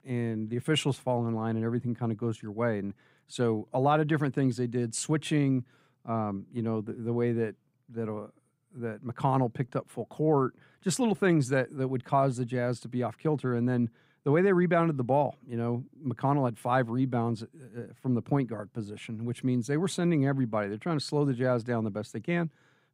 and the officials fall in line and everything kind of goes your way and so, a lot of different things they did, switching, um, you know, the, the way that, that, uh, that McConnell picked up full court, just little things that, that would cause the Jazz to be off kilter. And then the way they rebounded the ball, you know, McConnell had five rebounds from the point guard position, which means they were sending everybody. They're trying to slow the Jazz down the best they can